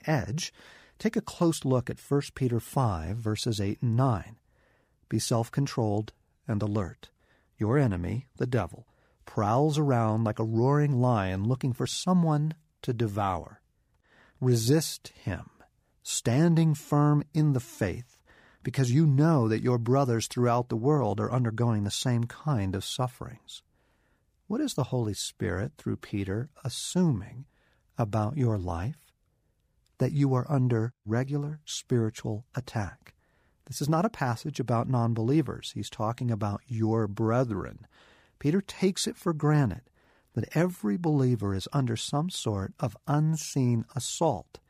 edge, take a close look at 1 Peter 5, verses 8 and 9. Be self-controlled and alert. Your enemy, the devil, Prowls around like a roaring lion looking for someone to devour. Resist him, standing firm in the faith, because you know that your brothers throughout the world are undergoing the same kind of sufferings. What is the Holy Spirit, through Peter, assuming about your life? That you are under regular spiritual attack. This is not a passage about non believers, he's talking about your brethren. Peter takes it for granted that every believer is under some sort of unseen assault.